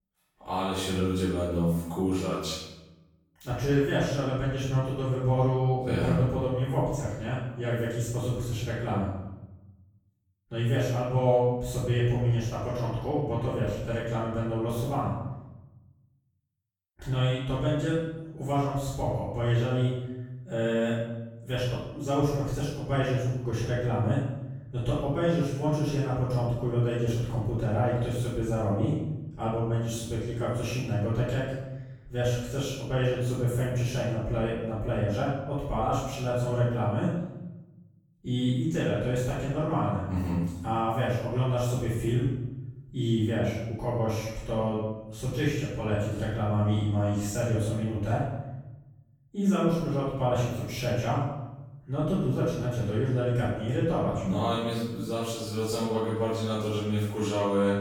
Ale się ludzie będą wkurzać. Znaczy, wiesz, ale będziesz miał to do wyboru, nie. prawdopodobnie w opcjach, nie? Jak w jakiś sposób chcesz reklamy. No i wiesz, albo sobie je pominiesz na początku, bo to wiesz, te reklamy będą losowane. No i to będzie, uważam spoko, bo jeżeli, yy, wiesz, o, załóżmy, chcesz obejrzeć u kogoś reklamy. No to obejrzysz, włączysz je na początku i odejdziesz od komputera i ktoś sobie zarobi, albo będziesz sobie klikał coś innego, tak jak wiesz, chcesz obejrzeć sobie fame czy shame na, play- na playerze, odpalasz, przelecą reklamy i-, i tyle. To jest takie normalne. Mhm. A wiesz, oglądasz sobie film i wiesz, u kogoś, kto soczyście poleci z reklamami i ma ich serio co minutę. I załóżmy, że odpala się co trzecia. No to tu zaczyna cię to już delikatnie irytować. No ale mnie z- zawsze zwracam uwagę bardziej na to, że mnie wkurzały